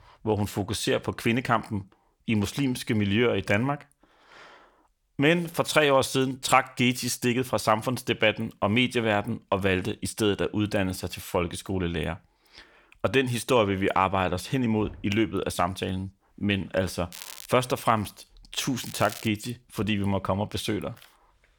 hvor hun fokuserer på kvindekampen i muslimske miljøer i Danmark, men for tre år siden trak Gigi stikket fra samfundsdebatten og medieværden og valgte i stedet at uddanne sig til folkeskolelærer. Og den historie vil vi arbejde os hen imod i løbet af samtalen. Men altså, først og fremmest tusind tak, Geti, fordi vi må komme og besøge dig.